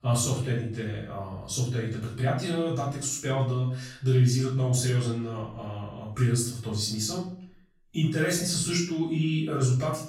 с софтуерните предприятия. Datex успява да, да реализират много сериозен а, а, а, приръст в този смисъл. Интересни са също и